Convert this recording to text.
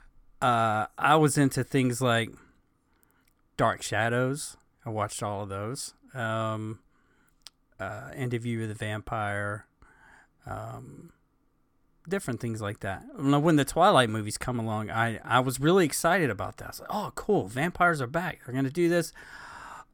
uh, I was into things like dark shadows i watched all of those um, uh, interview the vampire um, different things like that when the twilight movies come along i, I was really excited about that like, oh cool vampires are back they're going to do this